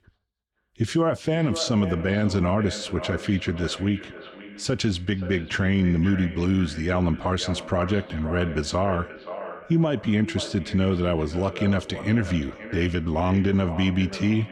If you are a fan of some of the bands and artists which I featured this week, such as Big Big Train, The Moody Blues, The Alan Parsons Project, and Red Bazaar. You might be interested to know that I was lucky enough to interview David Longdon of BBT,